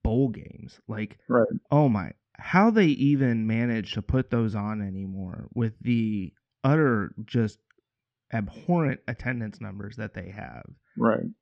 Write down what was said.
bowl games like right. oh my how they even manage to put those on anymore with the utter just abhorrent attendance numbers that they have Right,